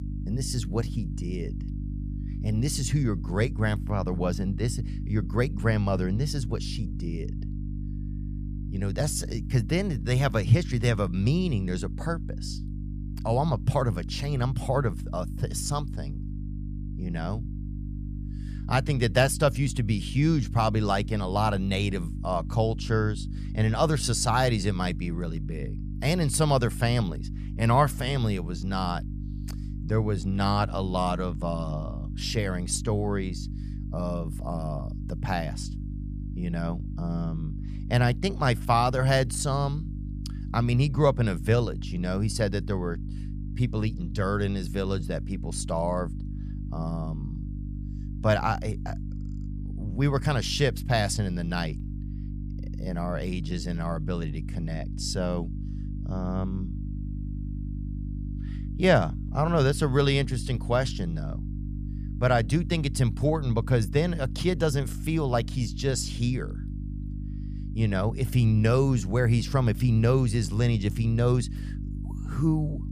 and this is what he did and this is who your great grandfather was and this is your great grandmother and this is what she did, you know, that's because then they have a history, they have a meaning, there's a purpose. Oh, I'm a part of a chain, I'm part of a th- something, you know. I think that that stuff used to be huge, probably like in a lot of native uh, cultures and in other societies, it might be really big. And in some other families. In our family, it was not, there was not a lot of uh, sharing stories of uh, the past, you know? Um, and I think my father had some. I mean, he grew up in a village, you know? He said that there were people eating dirt in his village, that people starved. Um, but I, I we were kind of ships passing in the night in our ages and our ability to connect. So um, yeah, I don't know, that's a really interesting question though. But I do think it's important because then a kid doesn't feel like he's just here. you know, if he knows where he's from, if he knows his lineage, if he knows who